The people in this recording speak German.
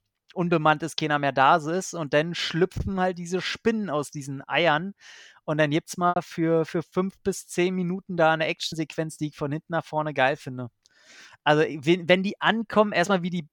unbemanntes keiner mehr da ist? Und dann schlüpfen halt diese Spinnen aus diesen Eiern. Und dann gibt mal für, für fünf bis zehn Minuten da eine Actionsequenz, die ich von hinten nach vorne geil finde. Also wenn die ankommen, erstmal wie die